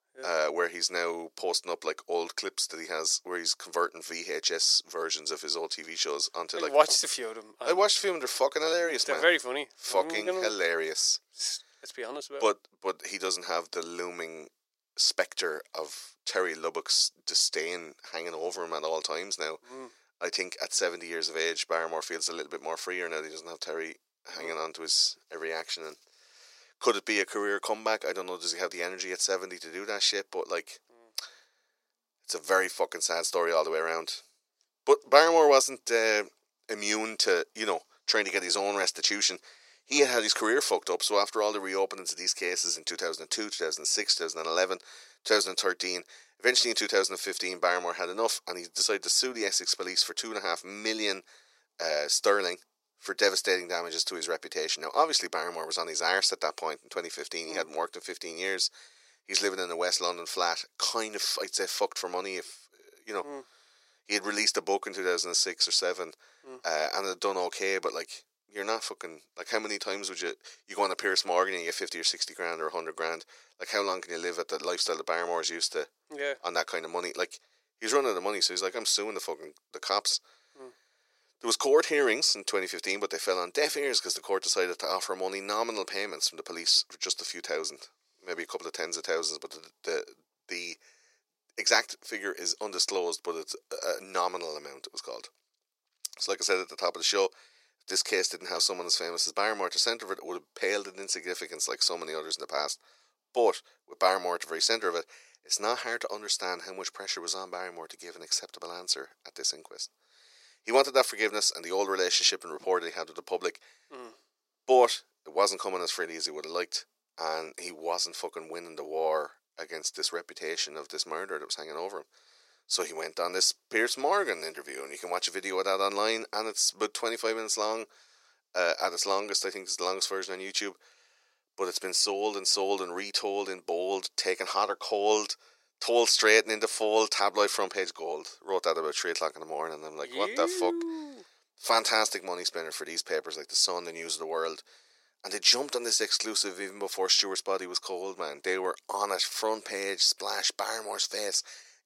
Uh, where he's now posting up like old clips that he has, where he's converting VHS versions of his old TV shows onto like. I watched a few of them. I watched a few of They're fucking hilarious. They're man. very funny. Fucking mm. hilarious. Let's be honest about it. But but he doesn't have the looming specter of Terry Lubbock's disdain hanging over him at all times now. Mm. I think at seventy years of age, Barrymore feels a little bit more freer now. That he doesn't have Terry hanging on to his every action and. Could it be a career comeback? I don't know, does he have the energy at 70 to do that shit? But, like, mm. it's a very fucking sad story all the way around. But Barrymore wasn't uh, immune to, you know, trying to get his own restitution. He had, had his career fucked up, so after all the reopenings of these cases in 2002, 2006, 2011, 2013, eventually in 2015, Barrymore had enough and he decided to sue the Essex police for two and a half million uh, sterling. For devastating damages to his reputation. Now, obviously, Barrymore was on his arse at that point in 2015. He mm. hadn't worked in 15 years. He's living in a West London flat. Kind of, I'd say, fucked for money. If you know, mm. he had released a book in 2006 or seven, mm. uh, and it had done okay. But like, you're not fucking like, how many times would you you go on a Pierce Morgan and you get fifty or sixty grand or hundred grand? Like, how long can you live at the lifestyle that Barrymore's used to? Yeah. On that kind of money, like he's running out of money, so he's like, I'm suing the fucking the cops. Mm. There was court hearings in 2015, but they fell on deaf ears because the court decided to offer him only nominal payments from the police for just a few thousand, maybe a couple of tens of thousands. But the, the the exact figure is undisclosed, but it's a nominal amount, it was called. So, like I said at the top of the show, if this case didn't have someone as famous as Barrymore at the centre of it. It would have paled in insignificance like so many others in the past. But with Barrymore at the very centre of it, it's not hard to understand how much pressure was on Barrymore to give an acceptable answer at this inquest. He wanted that forgiveness and the old relationship and rapport that he had with the public. Mm. But it wasn't coming as freely as he would have liked. And he wasn't fucking winning the war against this reputation of this murder that was hanging over him. So he went on this Pierce Morgan interview. And you can watch a video of that online. And it's about 25 minutes long. Uh, at its longest, I think it's the longest version on YouTube. But it's been sold and sold and retold in bold, taken hot or cold told straight and in the fall tabloid front page gold wrote that about 3 o'clock in the morning and I'm like what yeah. the fuck fantastic money spinner for these papers like the Sun, the News of the World and they jumped on this exclusive even before Stewart's body was cold man they were on it front page splash Barrymore's face